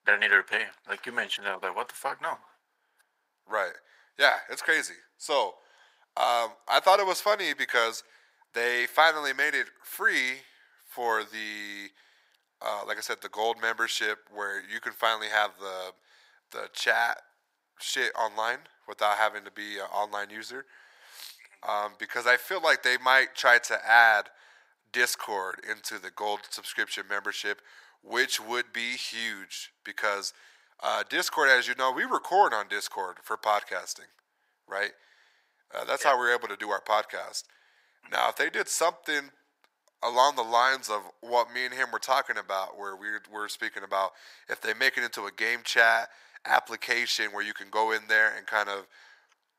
that I needed to pay. Like you mentioned, I was like, "What the fuck?" No, right? Yeah, it's crazy. So um, I thought it was funny because they finally made it free for the uh, like I said, the gold membership, where you can finally have the the chat shit online without having to be an online user um, because i feel like they might try to add discord into the gold subscription membership which would be huge because uh, discord as you know we record on discord for podcasting right uh, that's yeah. how we're able to do our podcast mm-hmm. now if they did something along the lines of what me and him were talking about where we we're speaking about if they make it into a game chat Application where you can go in there and kind of um,